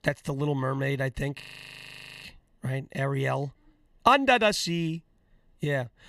that's the little mermaid, I think, right? Ariel. Under the sea. Yeah.